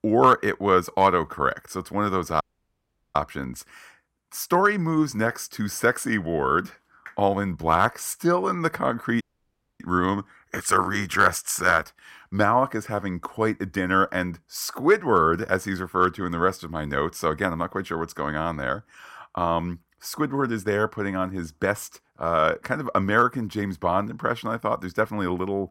or it was autocorrect. So it's one of those options. Story moves next to Sexy Ward all in black still in the concrete room it's a redressed set malik is having quite a dinner and squidward as he's referred to in the rest of my notes so again i'm not quite sure what's going on there um, squidward is there putting on his best uh, kind of american james bond impression i thought there's definitely a little